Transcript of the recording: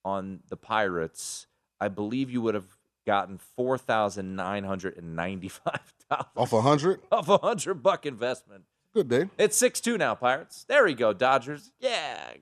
on the Pirates, I believe you would have gotten four thousand nine hundred and ninety five dollars off a hundred. Off a hundred buck investment. Good day. It's 6-2 now, Pirates. There we go, Dodgers. Yeah,